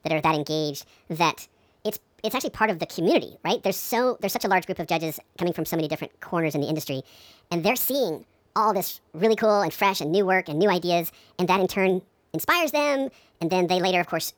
that are that engaged that it's, it's actually part of the community right there's so there's such a large group of judges coming from so many different corners in the industry and they're seeing all this really cool and fresh and new work and new ideas and that in turn inspires them and then they later of course